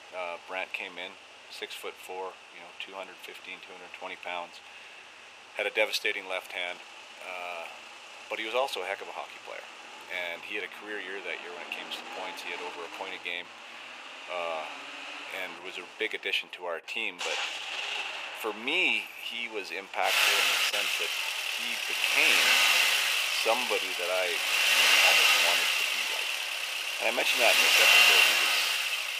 uh, Brant came in six foot four, you know, two hundred fifteen, two hundred twenty pounds. Had a devastating left hand, uh, but he was also a heck of a hockey player. And he had a career year that year when it came to points; he had over a point a game, uh, and was a big addition to our team. But for me, he was impactful in the sense that he became somebody that I almost wanted to be like. And I mentioned that in this episode. He was,